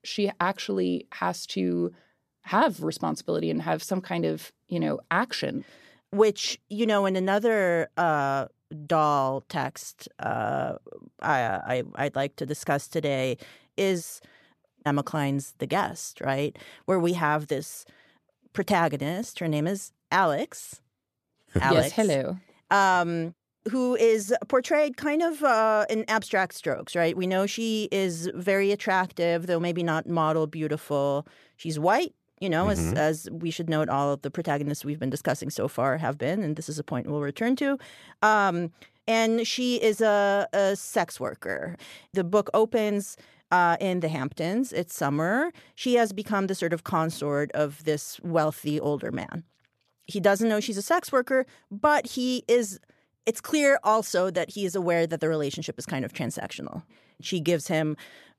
she actually has to have responsibility and have some kind of you know action which you know in another uh Doll text. Uh, I, I I'd like to discuss today is Emma Klein's the guest, right? Where we have this protagonist. Her name is Alex. Alex, yes, hello. Um, who is portrayed kind of uh, in abstract strokes, right? We know she is very attractive, though maybe not model beautiful. She's white. You know, mm-hmm. as as we should note, all of the protagonists we've been discussing so far have been, and this is a point we'll return to. Um, and she is a, a sex worker. The book opens uh, in the Hamptons. It's summer. She has become the sort of consort of this wealthy older man. He doesn't know she's a sex worker, but he is. It's clear also that he is aware that the relationship is kind of transactional. She gives him